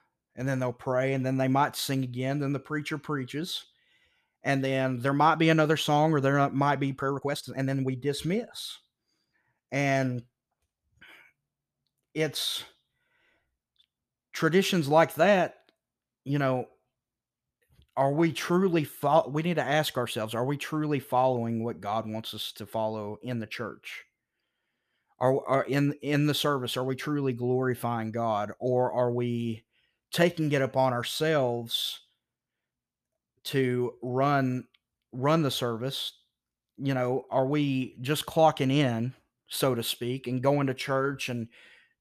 and then they'll pray and then they might sing again then the preacher preaches and then there might be another song or there might be prayer requests and then we dismiss and it's traditions like that, you know, are we truly thought fo- we need to ask ourselves, are we truly following what God wants us to follow in the church? Are are in in the service, are we truly glorifying God? Or are we taking it upon ourselves to run run the service? You know, are we just clocking in, so to speak, and going to church and